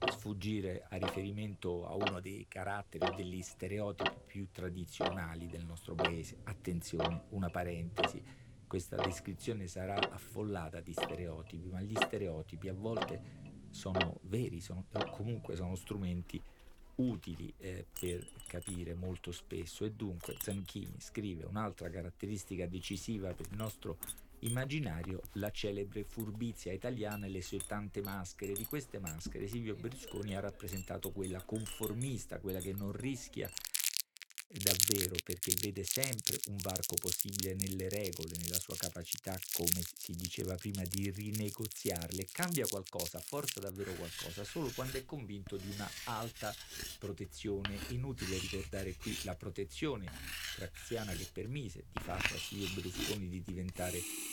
sfuggire a riferimento a uno dei caratteri o degli stereotipi più tradizionali del nostro paese. Attenzione, una parentesi, questa descrizione sarà affollata di stereotipi, ma gli stereotipi a volte sono veri sono, o comunque sono strumenti utili eh, per capire molto spesso e dunque Zanchini scrive un'altra caratteristica decisiva per il nostro immaginario la celebre furbizia italiana e le sue tante maschere di queste maschere Silvio Berlusconi ha rappresentato quella conformista, quella che non rischia davvero perché vede sempre un varco possibile nelle regole, nella sua capacità come si diceva prima di rinegoziarle, cambia qualcosa, forza davvero qualcosa solo quando è convinto di una alta protezione inutile ricordare qui la protezione craxiana che permise di fatto a Silvio Berlusconi di diventare